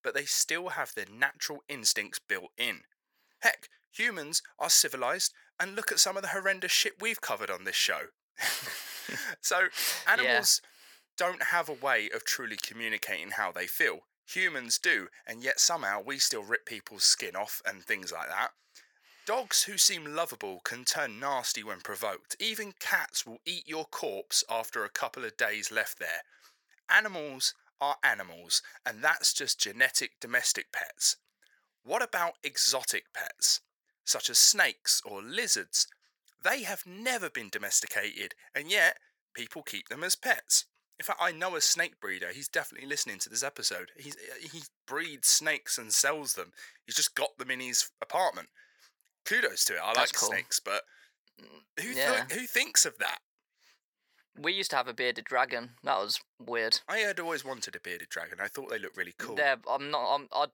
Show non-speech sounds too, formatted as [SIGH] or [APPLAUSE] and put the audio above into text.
but they still have their natural instincts built in. Heck, humans are civilized, and look at some of the horrendous shit we've covered on this show. [LAUGHS] [LAUGHS] so, animals yeah. don't have a way of truly communicating how they feel. Humans do, and yet somehow we still rip people's skin off and things like that. Dogs who seem lovable can turn nasty when provoked. Even cats will eat your corpse after a couple of days left there. Animals are animals, and that's just genetic domestic pets. What about exotic pets, such as snakes or lizards? They have never been domesticated and yet people keep them as pets. In fact, I know a snake breeder. He's definitely listening to this episode. He's, he breeds snakes and sells them, he's just got them in his apartment. Kudos to it. I That's like cool. snakes, but who, yeah. who, who thinks of that? We used to have a bearded dragon. That was weird. I had always wanted a bearded dragon. I thought they looked really cool. They're, I'm not. I'm, I'd